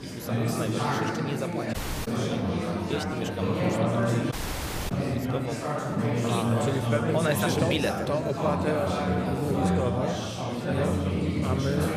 a co najważniejsze jeszcze nie zapłacić zajazd do niego, jeśli mieszkamy w Dusznikach, czyli mamy uzdrowiskową. I a czyli w pewnym ona sensie tą opłatę uzdrowiskową mamy